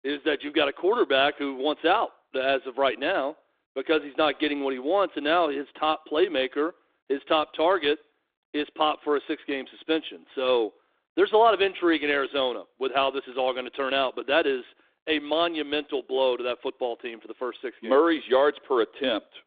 is that you've got a quarterback who wants out as of right now because he's not getting what he wants and now his top playmaker his top target is popped for a 6 game suspension so there's a lot of intrigue in Arizona with how this is all going to turn out but that is a monumental blow to that football team for the first 6 games murray's yards per attempt